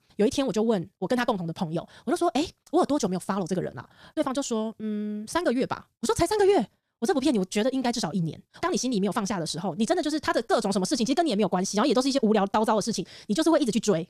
，有一天我就问我跟他共同的朋友，我就说：“哎、欸，我有多久没有 follow 这个人了、啊？”对方就说：“嗯，三个月吧。”我说：“才三个月。”我这不骗你，我觉得应该至少一年。当你心里没有放下的时候，你真的就是他的各种什么事情，其实跟你也没有关系，然后也都是一些无聊叨叨的事情，你就是会一直去追，